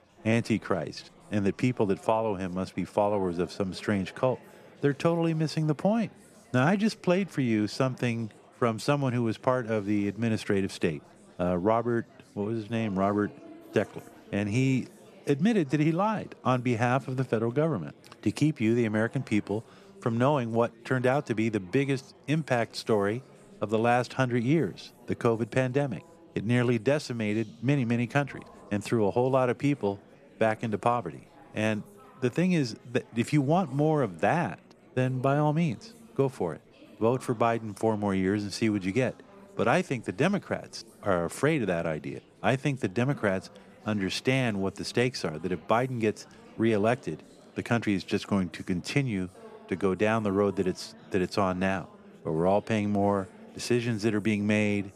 Antichrist, and the people that follow him must be followers of some strange cult, they're totally missing the point. Now I just played for you something from someone who was part of the administrative state, uh, robert, what was his name? robert Deckler. and he admitted that he lied on behalf of the federal government to keep you, the american people, from knowing what turned out to be the biggest impact story of the last 100 years, the covid pandemic. it nearly decimated many, many countries and threw a whole lot of people back into poverty. and the thing is that if you want more of that, then by all means, go for it. Vote for Biden four more years and see what you get. But I think the Democrats are afraid of that idea. I think the Democrats understand what the stakes are. That if Biden gets reelected, the country is just going to continue to go down the road that it's that it's on now, where we're all paying more, decisions that are being made,